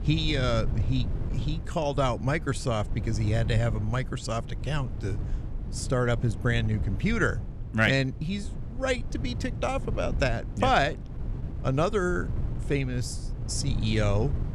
he he called out Microsoft because he had to have a Microsoft account to start up his brand new computer right and he's right to be ticked off about that, yep. but another famous CEO